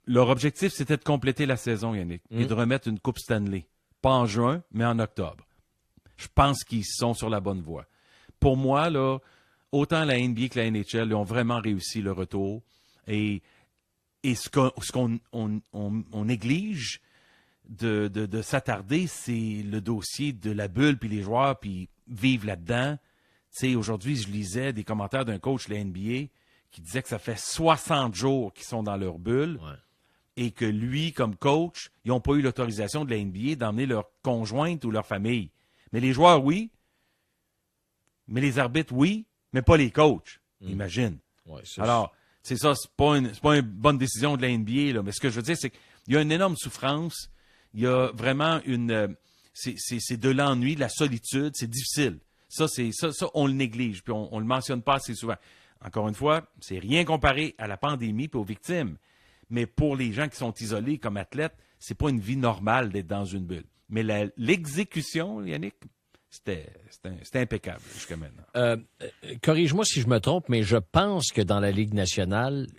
leur objectif, c'était de compléter la saison, Yannick, mm-hmm. et de remettre une Coupe Stanley. Pas en juin, mais en octobre. Je pense qu'ils sont sur la bonne voie. Pour moi, là, autant la NBA que la NHL ils ont vraiment réussi le retour. Et, et ce qu'on, ce qu'on on, on, on néglige de, de, de s'attarder, c'est le dossier de la bulle, puis les joueurs, puis vivent là-dedans. T'sais, aujourd'hui, je lisais des commentaires d'un coach de la NBA qui disait que ça fait 60 jours qu'ils sont dans leur bulle ouais. et que lui, comme coach, ils n'ont pas eu l'autorisation de la NBA d'emmener leur conjointe ou leur famille. Mais les joueurs, oui. Mais les arbitres, oui. Mais pas les coachs, mmh. imagine. Ouais, ça, Alors, ça, c'est ça, ce n'est pas une bonne décision de la NBA. Là. Mais ce que je veux dire, c'est qu'il y a une énorme souffrance. Il y a vraiment une... Euh, c'est, c'est, c'est, de l'ennui, de la solitude, c'est difficile. Ça, c'est, ça, ça, on le néglige, puis on, on le mentionne pas assez souvent. Encore une fois, c'est rien comparé à la pandémie, pour aux victimes. Mais pour les gens qui sont isolés comme athlètes, c'est pas une vie normale d'être dans une bulle. Mais la, l'exécution, Yannick? C'était, c'était, c'était impeccable jusqu'à maintenant. Euh, corrige-moi si je me trompe, mais je pense que dans la Ligue nationale,